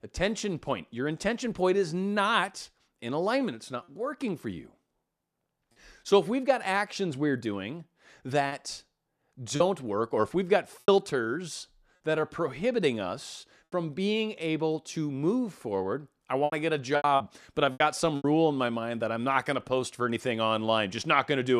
Attention point, your intention point is not in alignment. It's not working for you. So if we've got actions we're doing. That don't work, or if we've got filters that are prohibiting us from being able to move forward, I want to get a job, but I've got some rule in my mind that I'm not going to post for anything online, just not going to do